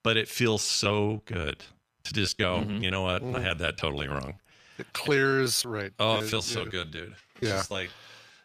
but it feels so good to just go mm-hmm. you know what mm-hmm. i had that totally wrong it clears right and, oh it, it feels so it. good dude it's yeah. just like